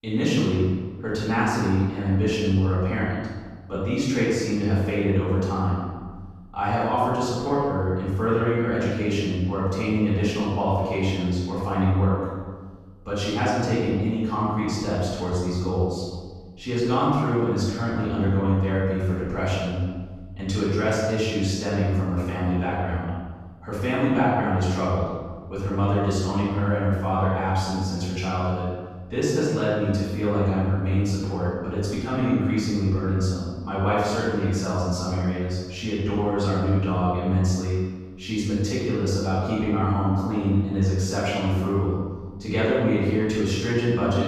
Initially, her tenacity and ambition were apparent, but these traits seem to have faded over time. I have offered to support her in furthering her education or obtaining additional qualifications or finding work, but she hasn't taken any concrete steps towards these goals. She has gone through and is currently undergoing therapy for depression and to address issues stemming from her family background. Her family background is troubled, with her mother disowning her and her father absent since her childhood. This has led me to feel like I'm her main support, but it's becoming increasingly burdensome. My wife certainly excels in some areas. She adores our new dog immensely. She's meticulous about keeping our home clean and is exceptionally frugal. Together, we adhere to a stringent budget.